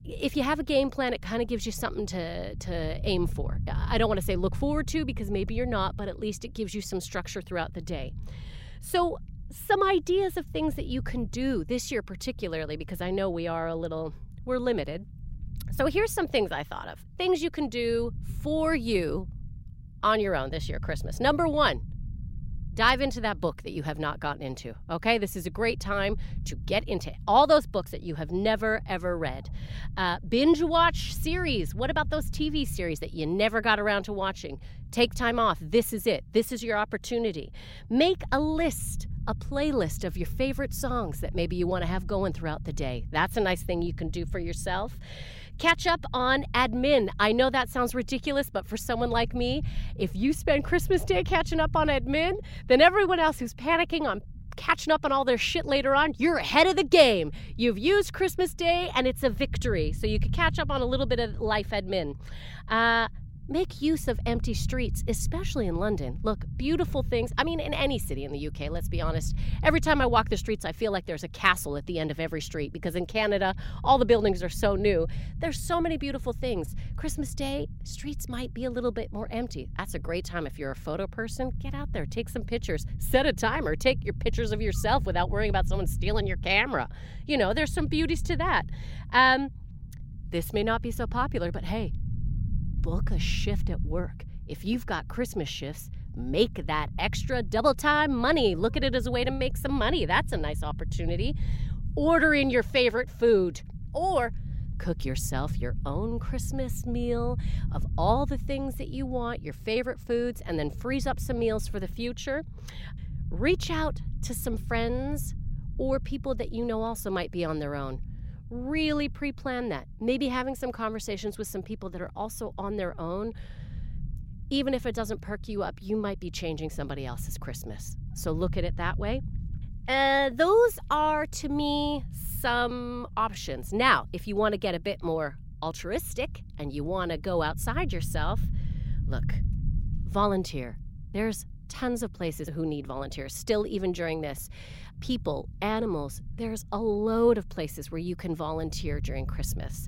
if you have a game plan it kind of gives you something to, to aim for i don't want to say look forward to because maybe you're not but at least it gives you some structure throughout the day so some ideas of things that you can do this year, particularly because I know we are a little—we're limited. So here's some things I thought of: things you can do for you on your own this year, Christmas. Number one, dive into that book that you have not gotten into. Okay, this is a great time to get into it. all those books that you have never ever read. Uh, binge watch series. What about those TV series that you never got around to watching? Take time off. This is it. This is your opportunity. Make a list a playlist of your favorite songs that maybe you want to have going throughout the day. That's a nice thing you can do for yourself. Catch up on admin. I know that sounds ridiculous, but for someone like me, if you spend Christmas day catching up on admin, then everyone else who's panicking on catching up on all their shit later on, you're ahead of the game. You've used Christmas day and it's a victory. So you could catch up on a little bit of life admin. Uh make use of empty streets especially in london look beautiful things i mean in any city in the uk let's be honest every time i walk the streets i feel like there's a castle at the end of every street because in canada all the buildings are so new there's so many beautiful things christmas day streets might be a little bit more empty that's a great time if you're a photo person get out there take some pictures set a timer take your pictures of yourself without worrying about someone stealing your camera you know there's some beauties to that um this may not be so popular but hey Book a shift at work. If you've got Christmas shifts, make that extra double time money. Look at it as a way to make some money. That's a nice opportunity. Order in your favorite food or cook yourself your own Christmas meal of all the things that you want, your favorite foods, and then freeze up some meals for the future. Reach out to some friends or people that you know also might be on their own. Really pre plan that. Maybe having some conversations with some people that are also on their own. Even if it doesn't perk you up, you might be changing somebody else's Christmas. So look at it that way. Uh, those are, to me, some options. Now, if you want to get a bit more altruistic and you want to go outside yourself, look, volunteer. There's tons of places who need volunteers still even during this people animals there's a load of places where you can volunteer during christmas